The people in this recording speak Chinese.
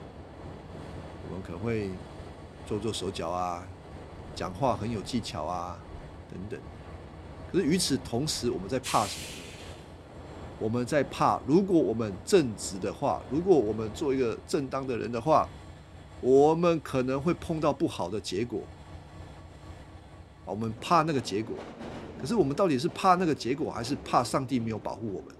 ，我们可能会做做手脚啊，讲话很有技巧啊，等等。可是与此同时，我们在怕什么呢？我们在怕，如果我们正直的话，如果我们做一个正当的人的话，我们可能会碰到不好的结果我们怕那个结果。可是我们到底是怕那个结果，还是怕上帝没有保护我们